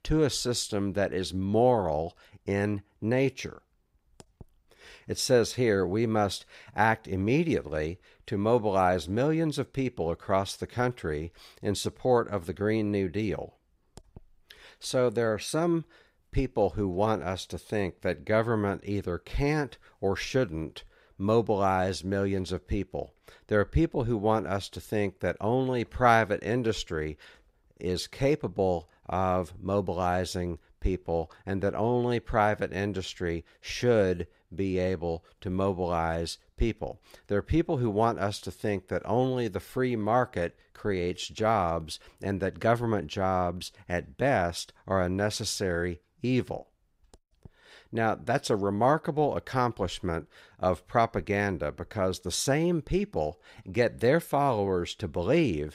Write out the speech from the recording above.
to a system that is moral in nature. It says here we must act immediately to mobilize millions of people across the country in support of the Green New Deal. So there are some people who want us to think that government either can't or shouldn't. Mobilize millions of people. There are people who want us to think that only private industry is capable of mobilizing people and that only private industry should be able to mobilize people. There are people who want us to think that only the free market creates jobs and that government jobs at best are a necessary evil. Now, that's a remarkable accomplishment of propaganda because the same people get their followers to believe